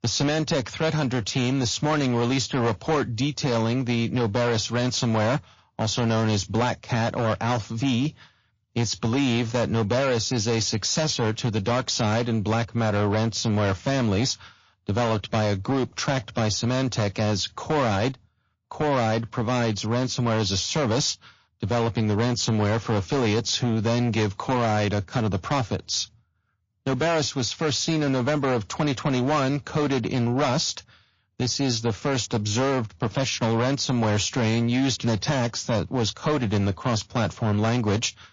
The Symantec Threat Hunter team this morning released a report detailing the Noberis Ransomware, also known as Black Cat or ALF-V, it's believed that Noberis is a successor to the DarkSide and Black Matter ransomware families, developed by a group tracked by Symantec as Coride. Coride provides ransomware as a service, developing the ransomware for affiliates who then give Coride a cut of the profits. Noberis was first seen in November of 2021, coded in Rust. This is the first observed professional ransomware strain used in attacks that was coded in the cross-platform language.